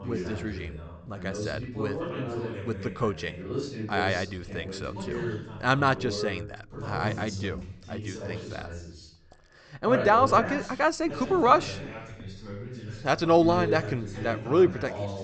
with this regime. Like I said, with with the coaching, I I do think so too. And I'm not just saying that. I I do I do think that. And with Dallas, I I gotta say Cooper Rush that's an old line that can that really protect